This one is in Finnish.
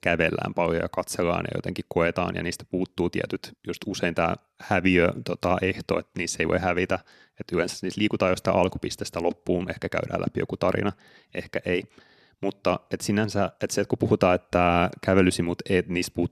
kävellään paljon ja katsellaan ja jotenkin koetaan. Ja niistä puuttuu tietyt, just usein tämä häviö, tota, ehto, että niissä ei voi hävitä. Että yleensä niissä liikutaan jostain alkupisteestä loppuun. Ehkä käydään läpi joku tarina, ehkä ei. Mutta että sinänsä, että, se, että kun puhutaan, että kävelysimut, niissä